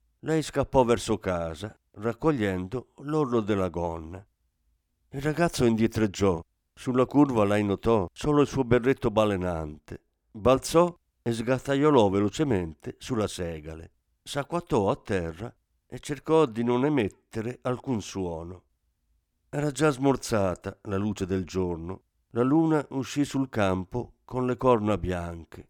lei scappò verso casa raccogliendo l'orlo della gonna. Il ragazzo indietreggiò, sulla curva lei notò solo il suo berretto balenante, balzò e sgattagliolò velocemente sulla segale. S'acquattò a terra e cercò di non emettere alcun suono. Era già smorzata la luce del giorno, la luna uscì sul campo con le corna bianche,